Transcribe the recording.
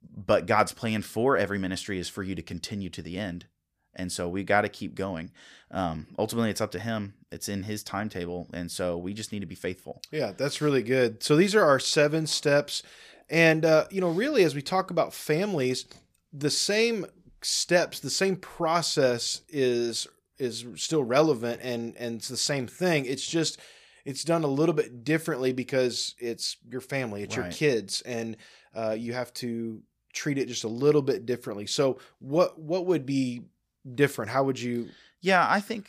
but god's plan for every ministry is for you to continue to the end and so we've got to keep going um, ultimately it's up to him it's in his timetable and so we just need to be faithful yeah that's really good so these are our seven steps and uh you know really as we talk about families the same steps the same process is is still relevant and and it's the same thing it's just it's done a little bit differently because it's your family it's right. your kids and uh, you have to Treat it just a little bit differently. So, what what would be different? How would you? Yeah, I think